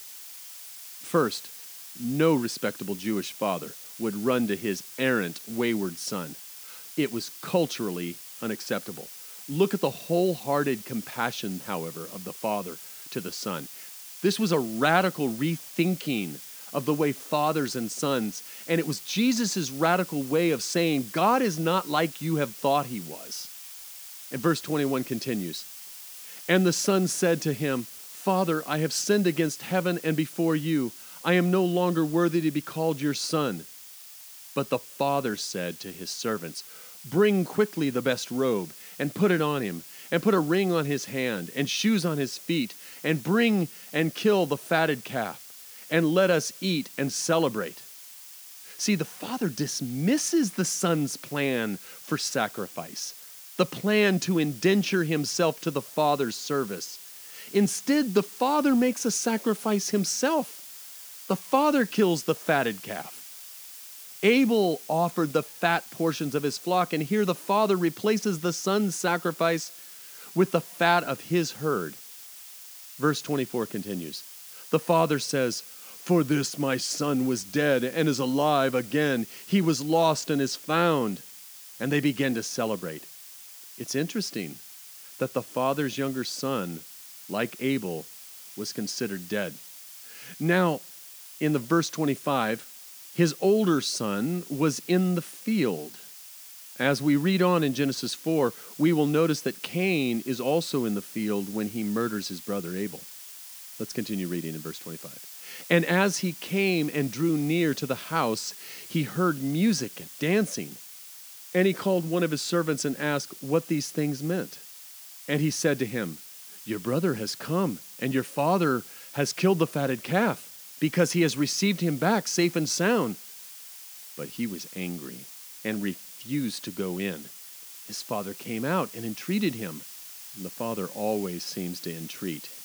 first no respectable jewish father would run to his errant wayward son it was culturally unacceptable look at the wholehearted compassion however of the father to the son this was a radical rethinking of the way fathers and sons and it was jesus's radical way of saying god is not like you have thought he was and verse 21 continues and the son said to him father i have sinned against heaven and before you i am no longer worthy to be called your son but the father said to his servants Bring quickly the best robe and put it on him, and put a ring on his hand and shoes on his feet, and bring and kill the fatted calf, and let us eat and celebrate. See, the father dismisses the son's plan for sacrifice, the plan to indenture himself to the father's service. Instead, the father makes a sacrifice himself. The father kills the fatted calf. Abel offered the fat portions of his flock, and here the father replaces the son's sacrifice with the fat of his herd. Verse 24 continues. The father says, For this my son was dead and is alive again. He was lost and is found. And they begin to celebrate. It's interesting that the father's younger son, like Abel, was considered dead. Now, in the verse 25, his older son was in the field. As we read on in Genesis 4, we will notice that Cain is also in the field when he murders his brother Abel. Let's continue reading in verse 25. And as he came and drew near to the house, he heard music and dancing. And he called one of his servants and asked what these things meant. And he said to him, Your brother has come, and your father has killed the fatted calf. Because he has received him back safe and sound. But he was angry and refused to go in. His father came out and entreated him. And the father always seems to entreat.